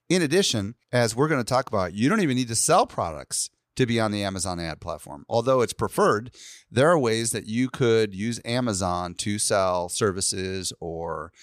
In addition, as we're going to talk about, you don't even need to sell products. To be on the Amazon ad platform. Although it's preferred, there are ways that you could use Amazon to sell services or